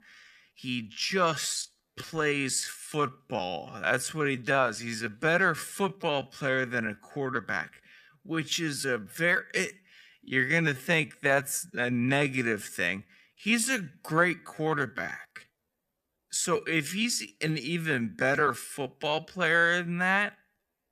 He just plays football. That's what he does. He's a better football player than a quarterback, which is a very, you're going to think that's a negative thing. He's a great quarterback. So if he's an even better football player than that,